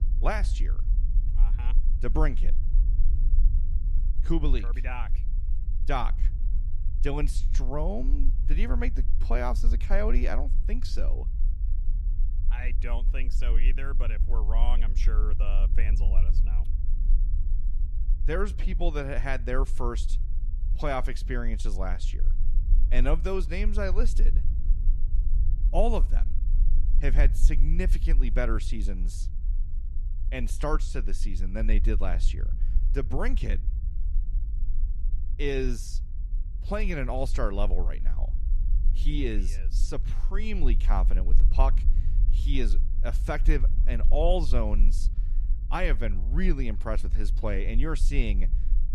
last year uh-huh. to brink it. Kubali, Doc, Doc, Dylan Strome. Did he ever make the playoffs as a Coyote? I don't think so. I don't think so either. But if we're wrong, I'm sure the fans will let us know. There's people that had their first playoff experiences last year, and of those names I listed, all of them have had significantly better seasons and starts to the season than they did last year. DeBrinket. Is playing at an all star level right now. He is, he is supremely confident with the puck. He is effective in all zones. I have been really impressed with his play, and you're seeing